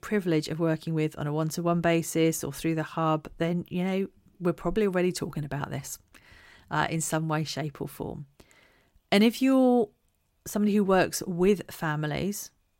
privilege of working with on a one-to-one basis or through the hub then you know we're probably already talking about this uh, in some way shape or form and if you're somebody who works with families